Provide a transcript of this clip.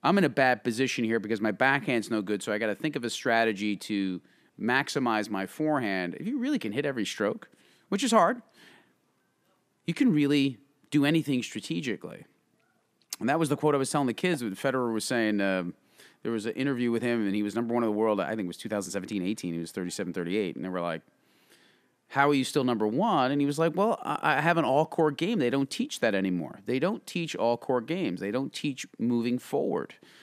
I'm in a bad position here because my backhand's no good, so I got to think of a strategy to maximize my forehand. If you really can hit every stroke, which is hard you can really do anything strategically and that was the quote i was telling the kids federer was saying um, there was an interview with him and he was number one in the world i think it was 2017 18 he was 37 38 and they were like how are you still number one and he was like well i have an all-core game they don't teach that anymore they don't teach all-core games they don't teach moving forward